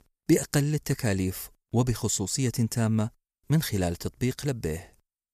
بأقل التكاليف وبخصوصية تامة من خلال تطبيق لبيه.